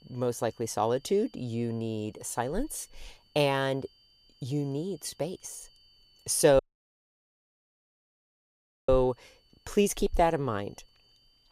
most likely solitude, you need silence and you need space. So please keep that in mind.